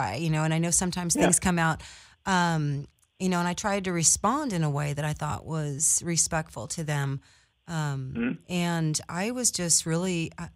you know, and I know sometimes yeah. things come out. Um, you know, and I tried to respond in a way that I thought was respectful to them. Um, mm-hmm. And I was just really,